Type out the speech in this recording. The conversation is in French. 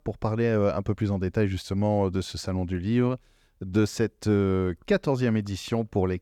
pour parler un peu plus en détail justement de ce salon du livre. De cette 14e édition pour les